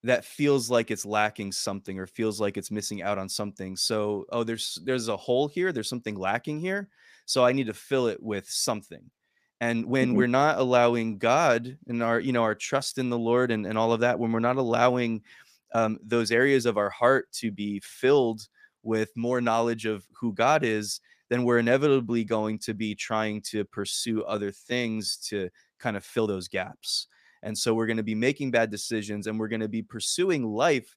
that feels like it's lacking something or feels like it's missing out on something. So, oh, there's there's a hole here. There's something lacking here. So I need to fill it with something. And when mm-hmm. we're not allowing God and our you know our trust in the Lord and and all of that, when we're not allowing um, those areas of our heart to be filled with more knowledge of who God is, then we're inevitably going to be trying to pursue other things to kind of fill those gaps. And so we're going to be making bad decisions and we're going to be pursuing life